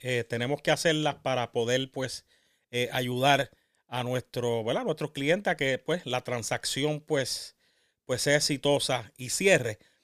eh, tenemos que hacerlas para poder pues eh, ayudar a nuestro, bueno, A cliente a que pues la transacción pues, pues sea exitosa y cierre.